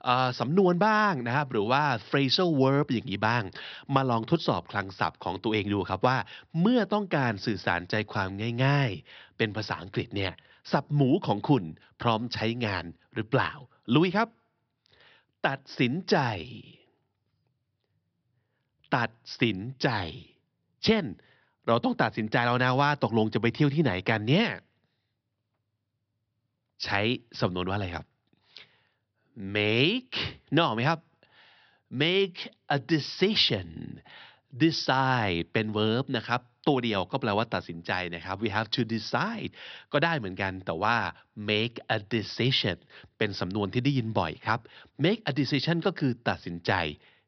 สำนวนบ้างนะครับหรือว่า f r a s a l verb อย่างนี้บ้างมาลองทดสอบคลังศัพท์ของตัวเองดูครับว่าเมื่อต้องการสื่อสารใจความง่ายๆเป็นภาษาอังกฤษเนี่ยสับหมูของคุณพร้อมใช้งานหรือเปล่าลุยครับตัดสินใจตัดสินใจเช่นเราต้องตัดสินใจแล้วนะว่าตกลงจะไปเที่ยวที่ไหนกันเนี่ยใช้สำนวนว่าอะไรครับ make นอกไหมครับ make a decision decide เป็น verb นะครับตัวเดียวก็แปลว่าตัดสินใจนะครับ we have to decide ก็ได้เหมือนกันแต่ว่า make a decision เป็นสำนวนที่ได้ยินบ่อยครับ make a decision ก็คือตัดสินใ